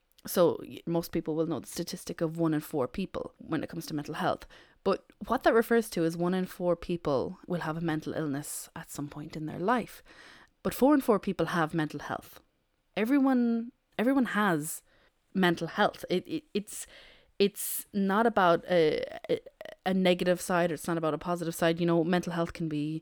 So, most people will know the statistic of one in four people when it comes to mental health. But what that refers to is one in four people will have a mental illness at some point in their life. But four in four people have mental health everyone everyone has mental health it, it it's it's not about a, a, a negative side or it's not about a positive side you know mental health can be